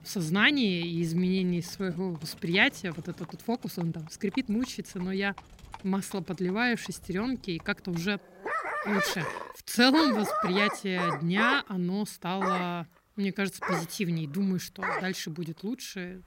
в сознании и изменений своего восприятия. Вот этот вот фокус, он там скрипит, мучится, но я масло подливаю шестеренки и как-то уже лучше. В целом восприятие дня оно стало мне кажется, позитивнее. Думаю, что дальше будет лучше.